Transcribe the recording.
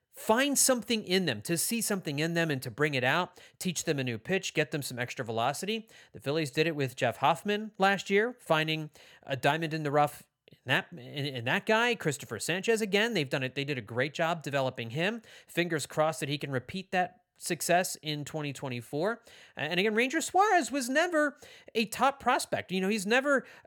Find something in them, to see something in them and to bring it out, teach them a new pitch, get them some extra velocity. The Phillies did it with Jeff Hoffman last year, finding a diamond in the rough in that, in, in that guy. Christopher Sanchez, again, they've done it. They did a great job developing him. Fingers crossed that he can repeat that success in 2024. And again, Ranger Suarez was never a top prospect. You know, he's never